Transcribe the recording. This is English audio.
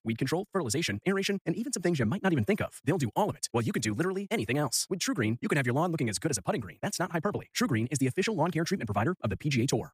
weed control, fertilization, aeration, and even some things you might not even think of. They'll do all of it, while well, you can do literally anything else. With True Green, you can have your lawn looking as good as a putting green. That's not hyperbole. True green is the official lawn care treatment provider of the PGA Tour.